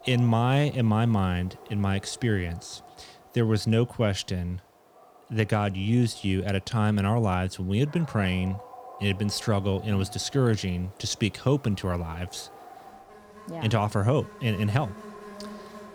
in my in my mind, in my experience, there was no question that God used you at a time in our lives when we had been praying and it had been struggle and it was discouraging to speak hope into our lives, yeah. and to offer hope and, and help.